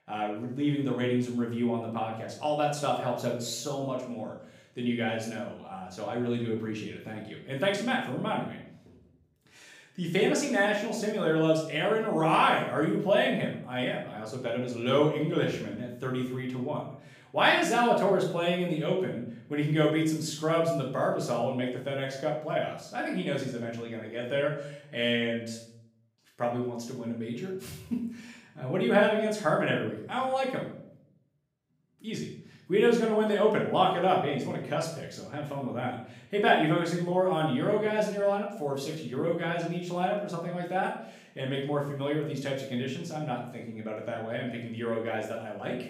uh, re- leaving the ratings and review on the podcast. All that stuff helps out so much more than you guys know. Uh, so I really do appreciate it. Thank you. And thanks to Matt for reminding me. The Fantasy National Simulator loves Aaron Rye. Are you playing him? I am. I also bet him as Low Englishman at 33 to 1. Why is Zalatoris playing in the open when he can go beat some scrubs in the Barbasol and make the FedEx Cup playoffs? I think he knows he's eventually going to get there. And probably wants to win a major. uh, what do you have against Herman every week? I don't like him. Easy. Guido's gonna win the open. Lock it up. Yeah, he's one of cuss picks, so have fun with that. Hey Pat, you focusing more on Euro guys in your lineup, four of six Euro guys in each lineup or something like that. And make more familiar with these types of conditions. I'm not thinking about it that way. I'm picking the Euro guys that I like